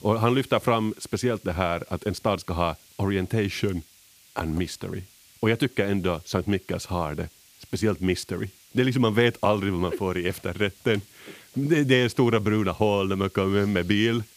Och Han lyfter fram speciellt det här att en stad ska ha orientation and mystery. Och jag tycker ändå Sankt Mikkels har det speciellt mystery. Det är liksom man vet aldrig vad man får i efterrätten. Det är stora bruna hål när man kommer med bil.